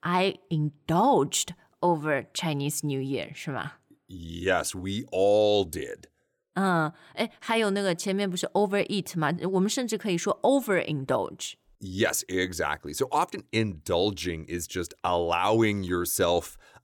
I indulged over Chinese New Year. 是吧? Yes, we all did. Uh, 诶, over-indulge. Yes, exactly. So often indulging is just allowing yourself